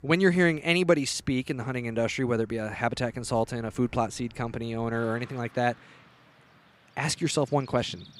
when you're hearing anybody speak in the hunting industry, whether it be a habitat consultant, a food plot seed company owner, or anything like that, ask yourself one question